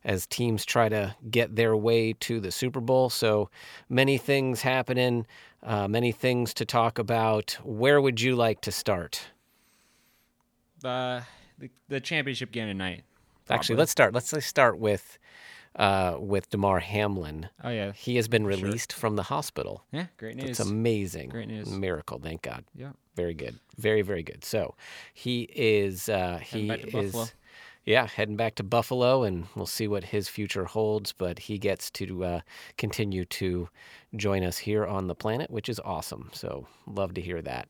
as teams try to get their way to the Super Bowl. So many things happening, uh, many things to talk about. Where would you like to start? Uh, the the championship game tonight. Actually, let's start let's start with uh with Demar Hamlin. Oh yeah. He has been released sure. from the hospital. Yeah, great news. It's amazing. Great news. Miracle, thank God. Yeah. Very good. Very very good. So, he is uh, he is yeah, heading back to Buffalo, and we'll see what his future holds. But he gets to uh, continue to join us here on the planet, which is awesome. So love to hear that.